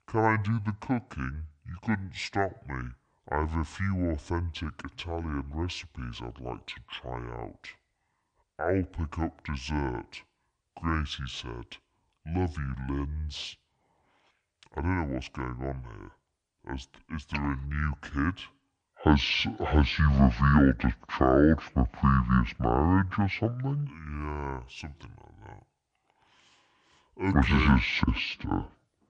can i do the cooking you couldn't stop me i have a few authentic italian recipes i'd like to try out i'll pick up dessert Gracie said love you linz i don't know what's going on here is there a new kid has has he revealed a child from a previous marriage or something yeah something like that. Okay. Which is his sister